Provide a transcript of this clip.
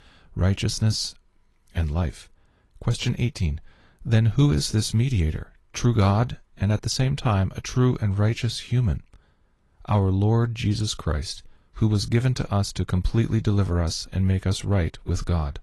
righteousness and life. Question 18. Then who is this mediator, true God, and at the same time a true and righteous human? Our Lord Jesus Christ, who was given to us to completely deliver us and make us right with God.